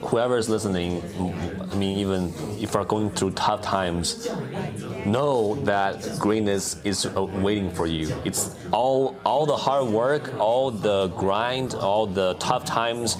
Whoever is listening, I mean, even if you are going through tough times, know that greatness is waiting for you. It's all all the hard work, all the grind, all the tough times